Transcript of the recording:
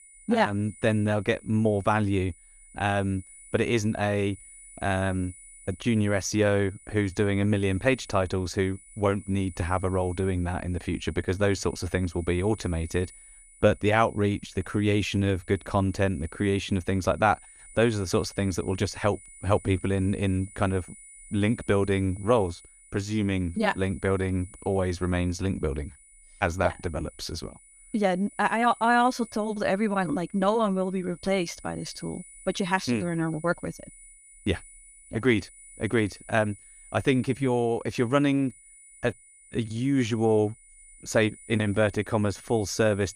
yeah. um, Then they'll get more value. Um, but it isn't a um, a junior SEO who's doing a million page titles who won't need to have a role doing that in the future because those sorts of things will be automated. But the outreach, the creation of good content, the creation of things like that. Those are the sorts of things that will just help help people in in kind of link building roles, presuming yeah. link building always remains link building as that yeah. develops as well. Yeah, I, I also told everyone like no one will be replaced by this tool, but you have to mm. learn how work with it. Yeah. yeah, agreed, agreed. Um, I think if you're if you're running a, a usual say in inverted commas full service